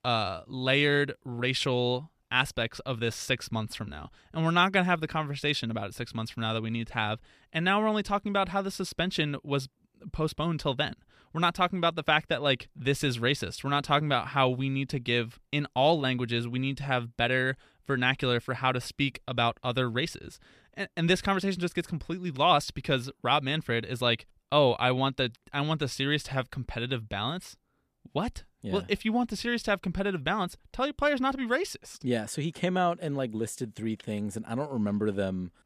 uh, layered racial aspects of this six months from now. And we're not going to have the conversation about it six months from now that we need to have. And now we're only talking about how the suspension was. Postpone till then. We're not talking about the fact that like this is racist. We're not talking about how we need to give in all languages. We need to have better vernacular for how to speak about other races. And, and this conversation just gets completely lost because Rob Manfred is like, "Oh, I want the I want the series to have competitive balance." What? Yeah. Well, if you want the series to have competitive balance, tell your players not to be racist. Yeah. So he came out and like listed three things, and I don't remember them